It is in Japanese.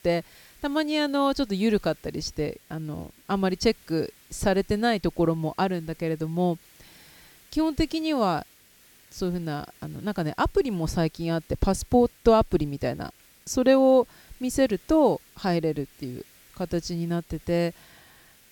てたまにあのちょっと緩かったりしてあ,のあんまりチェックされてないところもあるんだけれども基本的にはそういうふうな,あのなんかねアプリも最近あってパスポートアプリみたいなそれを見せると入れるっていう形になってて。